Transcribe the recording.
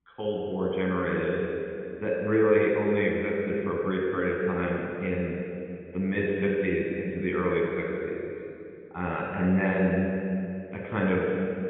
Cold War generated, that really only existed for a brief period of time in the mid '50s into the early '60s, uh, and then a kind of